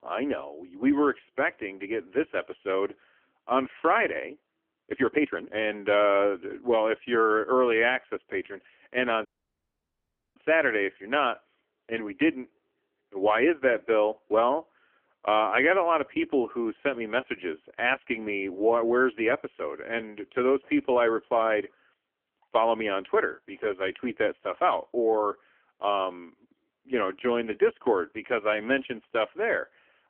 I know, we were expecting to get this episode on Friday, if you're a patron, and, uh... Well, if you're an early access patron, and on Saturday, if you're not, and we didn't. Why is that, Bill? Well... Uh, i got a lot of people who sent me messages asking me wh- where's the episode and to those people i replied follow me on twitter because i tweet that stuff out or um, you know join the discord because i mention stuff there